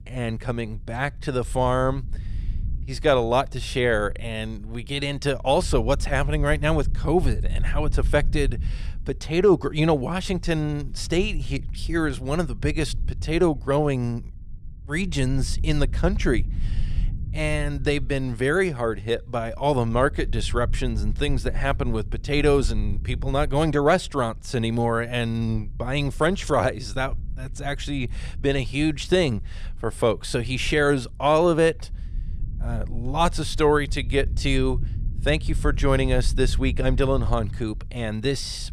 and coming back to the farm. He's got a lot to share. And we get into also what's happening right now with COVID and how it's affected potato. Gro- you know, Washington State he, here is one of the biggest potato growing regions in the country. And they've been very hard hit by all the market disruptions and things that happen with potatoes and people not going to restaurants anymore and buying french fries. That, that's actually been a huge thing for folks. So he shares all of it. Uh, lots of story to get to. Thank you for joining us this week. I'm Dylan Honkoop, and this